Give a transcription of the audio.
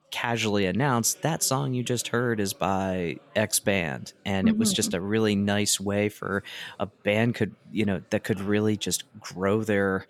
casually announce, that song you just heard is by X band. And mm-hmm. it was just a really nice way for a band could, you know, that could really just grow their